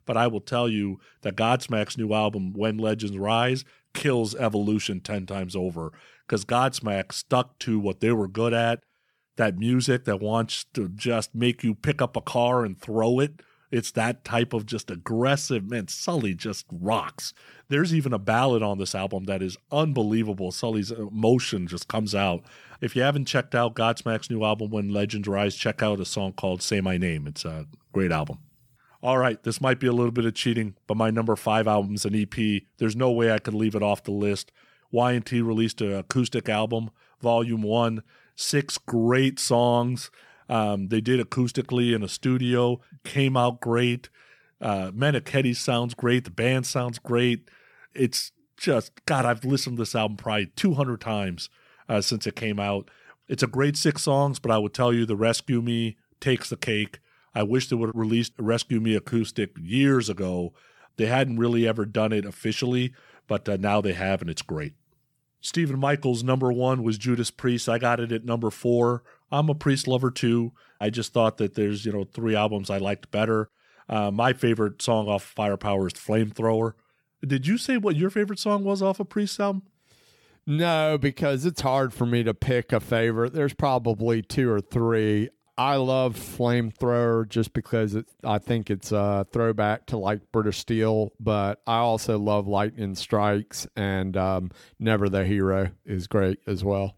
But I will tell you that Godsmack's new album, When Legends Rise, kills Evolution ten times over because Godsmack stuck to what they were good at. That music that wants to just make you pick up a car and throw it—it's that type of just aggressive. Man, Sully just rocks. There's even a ballad on this album that is unbelievable. Sully's emotion just comes out. If you haven't checked out Godsmack's new album, When Legends Rise, check out a song called "Say My Name." It's a great album. All right, this might be a little bit of cheating, but my number five album is an EP. There's no way I could leave it off the list. Y&T released an acoustic album, Volume One six great songs um, they did acoustically in a studio came out great uh, manicetti sounds great the band sounds great it's just god i've listened to this album probably 200 times uh, since it came out it's a great six songs but i would tell you the rescue me takes the cake i wish they would have released rescue me acoustic years ago they hadn't really ever done it officially but uh, now they have and it's great Stephen Michaels number one was Judas Priest. I got it at number four. I'm a priest lover too. I just thought that there's, you know, three albums I liked better. Uh, my favorite song off Firepower is Flamethrower. Did you say what your favorite song was off a of priest album? No, because it's hard for me to pick a favorite. There's probably two or three. I love Flamethrower just because it, I think it's a throwback to like British Steel, but I also love Lightning Strikes and um, Never the Hero is great as well.